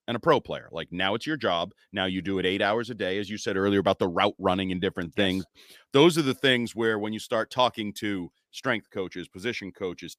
and a pro player like now it's your job now you do it 8 hours a day as you said earlier about the route running and different things yes. those are the things where when you start talking to strength coaches position coaches